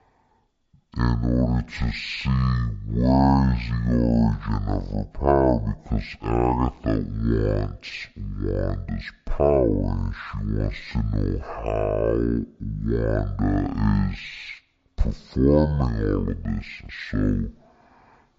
in order to see where is the origin of her power because agatha wants wanda's power and she wants to know how wanda is performing all of this so